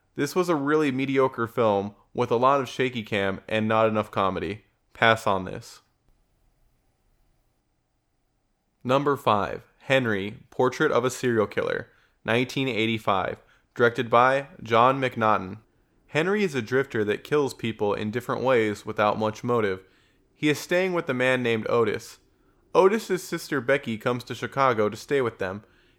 This was a really mediocre film with a lot of shaky cam and not enough comedy. Pass on this. Number 5 Henry, Portrait of a Serial Killer, 1985, directed by John McNaughton. Henry is a drifter that kills people in different ways without much motive. He is staying with a man named Otis. Otis's sister Becky comes to Chicago to stay with them.